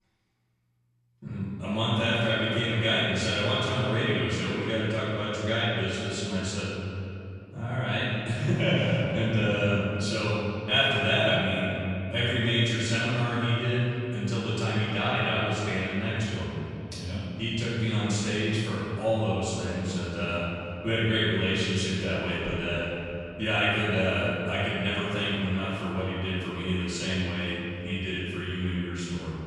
a month after I became a guide, he said, "I want you on the radio show. We got to talk about your guide business." And I said, "All right." and uh so after that, I mean, every major seminar he did until the time he died, I was standing next to him. Yeah. He took me on stage for all those things and uh we had a great relationship that way, but uh yeah, I could, uh, I could never thank him enough for what he did for me. The same way. He did it for you and your store.